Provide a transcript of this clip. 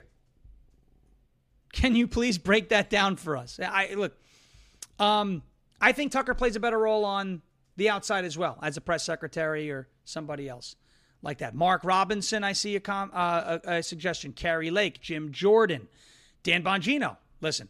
Can you please break that down for us? I look. Um, I think Tucker plays a better role on the outside as well as a press secretary or somebody else like that. Mark Robinson, I see a com uh, a, a suggestion. Carrie Lake, Jim Jordan, Dan Bongino. Listen,